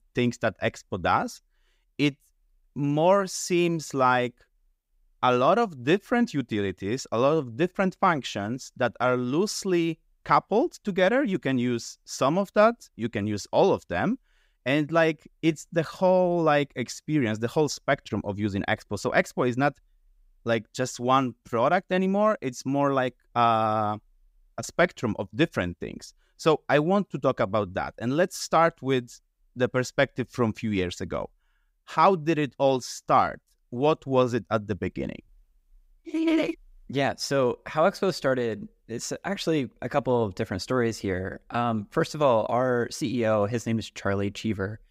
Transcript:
things that Expo does, it more seems like a lot of different utilities, a lot of different functions that are loosely coupled together. You can use some of that, you can use all of them and like it's the whole like experience the whole spectrum of using expo so expo is not like just one product anymore it's more like a, a spectrum of different things so i want to talk about that and let's start with the perspective from a few years ago how did it all start what was it at the beginning Yeah, so how Expo started, it's actually a couple of different stories here. Um, first of all, our CEO, his name is Charlie Cheever.